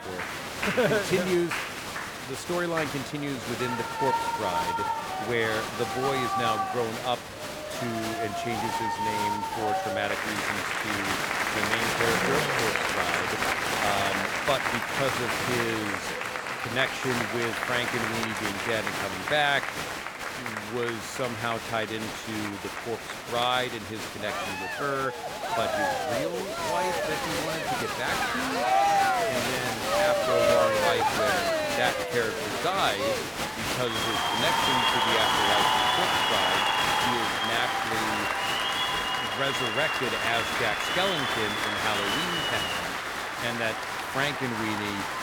forth. It continues. yeah the storyline continues within the corpse bride where the boy is now grown up to and changes his name for traumatic reasons to the main oh. character of corpse bride um, but because of his connection with frank and weenie being dead and coming back was somehow tied into the corpse bride and his connection with her but his real wife that he wanted to get back to and then, after a long life, when that character dies because of his connection to the afterlife through Corpse Bride, he is naturally resurrected as Jack Skellington in Halloween Town. And that Frankenweenie